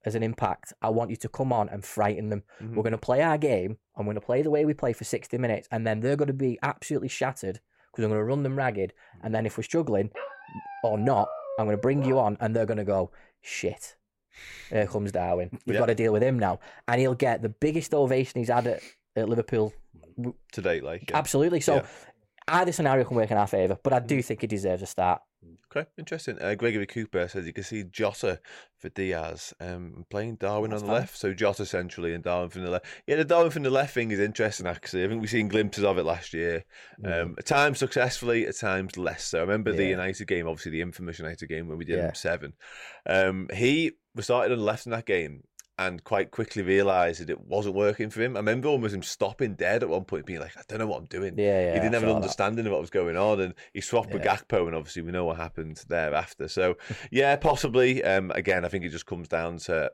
as an impact. I want you to come on and frighten them. Mm-hmm. We're going to play our game. I'm going to play the way we play for 60 minutes. And then they're going to be absolutely shattered because I'm going to run them ragged. And then if we're struggling or not, I'm going to bring you on and they're going to go, shit. Here comes Darwin. We've yeah. got to deal with him now. And he'll get the biggest ovation he's had at, at Liverpool to date, like. It. Absolutely. So yeah. either scenario can work in our favour. But I do think he deserves a start. Okay, interesting. Uh, Gregory Cooper says you can see Jota for Diaz um, playing Darwin That's on the fun. left. So Jota centrally and Darwin from the left. Yeah, the Darwin from the left thing is interesting actually. I think we've seen glimpses of it last year. Um, mm-hmm. At times successfully, at times less. So I remember yeah. the United game, obviously the infamous United game when we did them yeah. seven. Um, he was started on the left in that game. And quite quickly realised that it wasn't working for him. I remember almost him stopping dead at one point, being like, "I don't know what I'm doing." Yeah, yeah he didn't I have an understanding that. of what was going on, and he swapped yeah. with Gakpo. And obviously, we know what happened thereafter. So, yeah, possibly. Um, again, I think it just comes down to